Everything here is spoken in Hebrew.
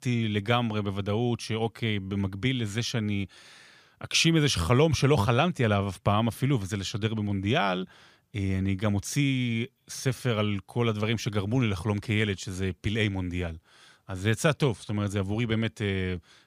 לגמרי בוודאות שאוקיי, במקביל לזה שאני אגשים איזה חלום שלא חלמתי עליו אף פעם אפילו, וזה לשדר במונדיאל, אני גם אוציא ספר על כל הדברים שגרמו לי לחלום כילד, שזה פלאי מונדיאל. אז זה יצא טוב, זאת אומרת, זה עבורי באמת